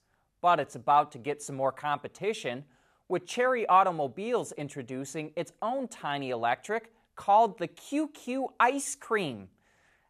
But it's about to get some more competition, with Cherry Automobiles introducing its own tiny electric called the QQ Ice Cream.